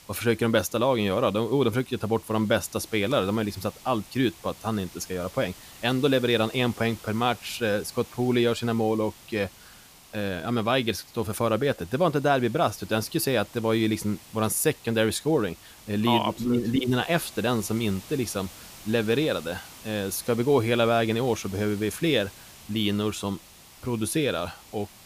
och försöker de bästa lagen göra? Och de försöker ta bort våra bästa spelare. De har liksom satt allt krut på att han inte ska göra poäng. Ändå levererar han en poäng per match. Scott Pooley gör sina mål och eh, ja, men ska står för förarbetet. Det var inte där vi brast, utan jag skulle säga att det var ju liksom vår secondary scoring. Eh, Linerna ja, lead, efter den som inte liksom levererade. Eh, ska vi gå hela vägen i år så behöver vi fler linor som producerar och